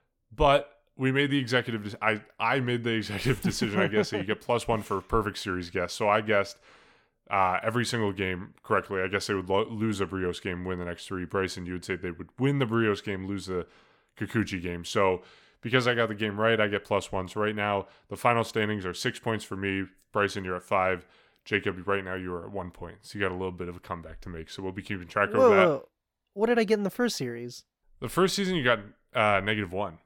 But we made the executive dec- I, I made the executive decision, I guess, that you get plus one for a perfect series guess. So I guessed uh, every single game correctly. I guess they would lo- lose a Brios game, win the next three. Bryson, you would say they would win the Brios game, lose the Kikuchi game. So because I got the game right, I get plus one. So right now, the final standings are six points for me. Bryson, you're at five. Jacob, right now, you are at one point. So you got a little bit of a comeback to make. So we'll be keeping track of that. What did I get in the first series? The first season, you got uh, negative one.